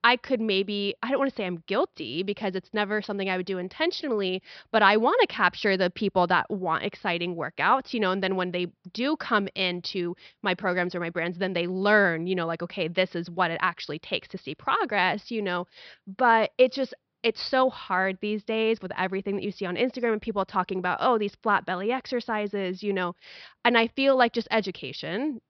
I could maybe, I don't wanna say I'm guilty because it's never something I would do intentionally, but I wanna capture the people that want exciting workouts, you know. And then when they do come into my programs or my brands, then they learn, you know, like, okay, this is what it actually takes to see progress, you know. But it's just, it's so hard these days with everything that you see on Instagram and people talking about, oh, these flat belly exercises, you know. And I feel like just education